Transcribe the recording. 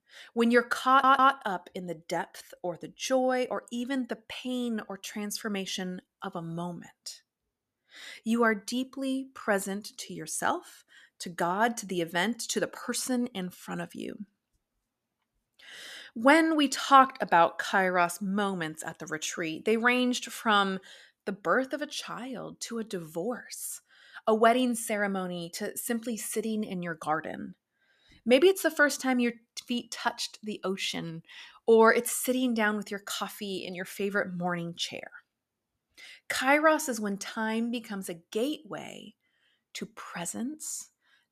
when you're caught up in the depth or the joy or even the pain or transformation of a moment. You are deeply present to yourself. To God, to the event, to the person in front of you. When we talked about Kairos moments at the retreat, they ranged from the birth of a child to a divorce, a wedding ceremony to simply sitting in your garden. Maybe it's the first time your feet touched the ocean, or it's sitting down with your coffee in your favorite morning chair. Kairos is when time becomes a gateway to presence